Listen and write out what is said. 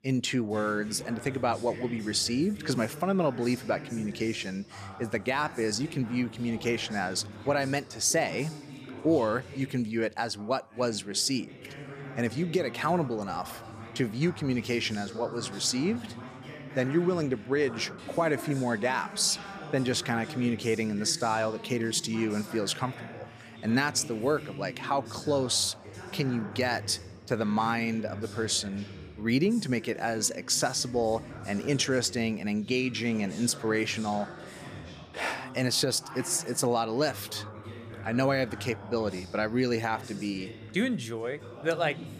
into words and to think about what will be received because my fundamental belief about communication is the gap is you can view communication as what i meant to say or you can view it as what was received and if you get accountable enough to view communication as what was received then you're willing to bridge quite a few more gaps than just kind of communicating in the style that caters to you and feels comfortable and that's the work of like how close can you get to the mind of the person reading to make it as accessible and interesting and engaging and inspirational and it's just it's it's a lot of lift i know i have the capability but i really have to be do you enjoy that like